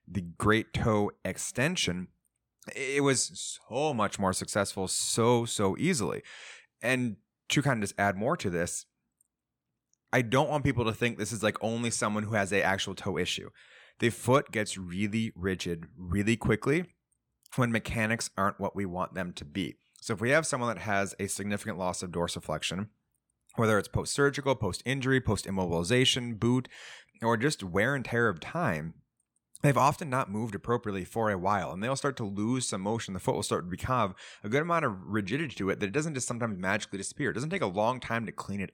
the great toe extension, it was so much more successful so, so easily. And to kind of just add more to this, I don't want people to think this is like only someone who has a actual toe issue. The foot gets really rigid really quickly when mechanics aren't what we want them to be. So if we have someone that has a significant loss of dorsiflexion, whether it's post surgical, post injury, post immobilization, boot, or just wear and tear of time, they've often not moved appropriately for a while and they'll start to lose some motion. The foot will start to become a good amount of rigidity to it that it doesn't just sometimes magically disappear. It doesn't take a long time to clean it